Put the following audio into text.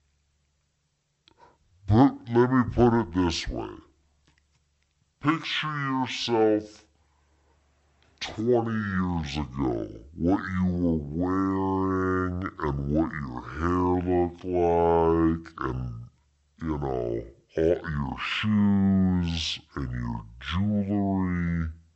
but let me put it this way picture yourself 20 years ago what you were wearing and what your hair looked like and you know all your shoes and your jewelry